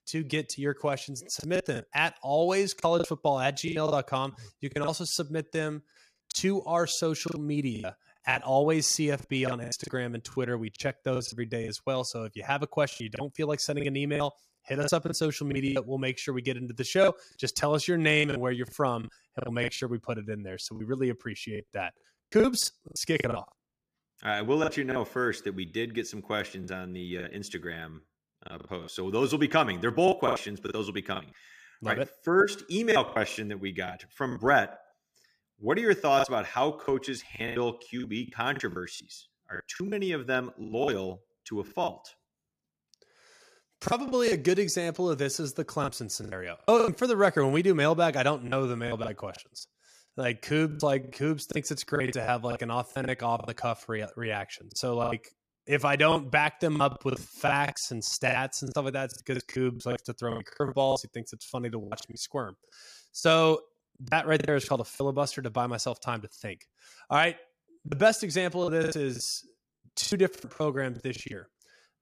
to get to your questions and submit them at always at gmail.com you can also submit them to our social media at always cfb on instagram and twitter we check those every day as well so if you have a question you don't feel like sending an email hit us up in social media we'll make sure we get into the show just tell us your name and where you're from and we'll make sure we put it in there so we really appreciate that Coops, let's kick it off all right we'll let you know first that we did get some questions on the uh, instagram uh, post so those will be coming they're bold questions but those will be coming all right it. first email question that we got from brett what are your thoughts about how coaches handle qb controversies are too many of them loyal to a fault Probably a good example of this is the Clemson scenario. Oh, and for the record, when we do mailbag, I don't know the mailbag questions. Like, Koobs, like, Koobs thinks it's great to have like an authentic, off-the-cuff re- reaction. So, like, if I don't back them up with facts and stats and stuff like that, it's because Koobs likes to throw me curveballs. He thinks it's funny to watch me squirm. So that right there is called a filibuster to buy myself time to think. All right. The best example of this is two different programs this year